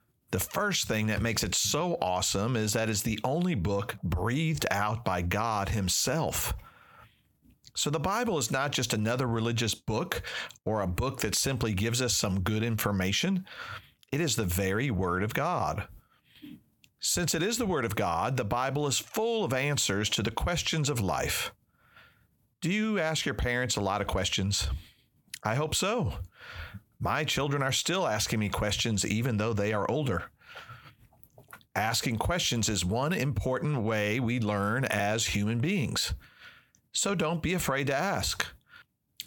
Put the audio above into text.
The first thing that makes it so awesome is that it is the only book breathed out by God Himself. So the Bible is not just another religious book or a book that simply gives us some good information, it is the very Word of God. Since it is the Word of God, the Bible is full of answers to the questions of life. Do you ask your parents a lot of questions? I hope so. My children are still asking me questions even though they are older. Asking questions is one important way we learn as human beings. So don't be afraid to ask.